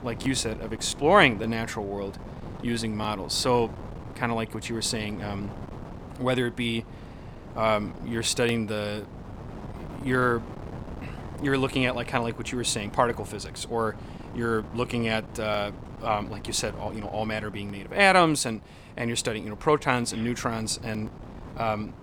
like you said, of exploring the natural world using models. So kind of like what you were saying,, um, whether it be, um, you're studying the, you're, you're looking at like kind of like what you were saying, particle physics, or you're looking at uh, um, like you said all you know all matter being made of atoms, and, and you're studying you know protons and neutrons and um,